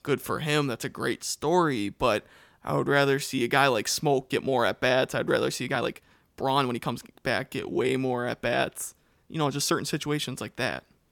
Good for him. That's a great story, but I would rather see a guy like Smoke get more at bats. I'd rather see a guy like Braun when he comes back get way more at bats. You know, just certain situations like that.